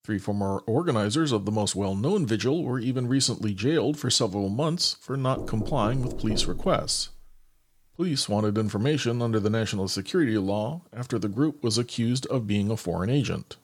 Three former organizers of the most well known vigil were even recently jailed for several months for not complying with police requests. Police wanted information under the national security law after the group was accused of being a foreign agent.